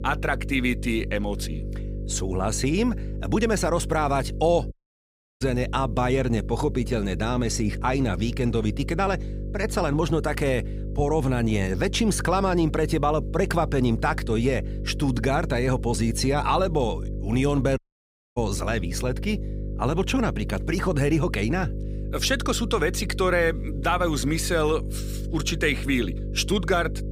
atraktivity, emócií. Súhlasím. Budeme sa rozprávať o Leverkusene a Bajerne. Pochopiteľne dáme si ich aj na víkendový tiket, ale predsa len možno také porovnanie. Väčším sklamaním pre teba, alebo prekvapením takto je Stuttgart a jeho pozícia, alebo Union Berlin jeho zlé výsledky, alebo čo napríklad, príchod Harryho Kejna? Všetko sú to veci, ktoré dávajú zmysel v určitej chvíli. Stuttgart,